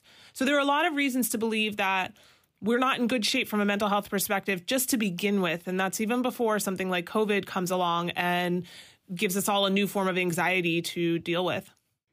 so there are a lot of reasons to believe that we're not in good shape from a mental health perspective just to begin with and that's even before something like covid comes along and Gives us all a new form of anxiety to deal with.